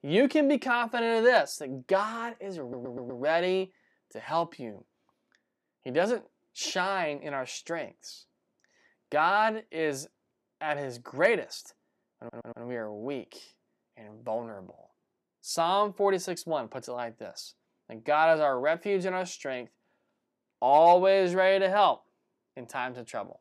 you can be confident of this that God is ready to help you. He doesn't shine in our strengths, God is at His greatest when we are weak. And vulnerable. Psalm 46 1 puts it like this that God is our refuge and our strength, always ready to help in times of trouble,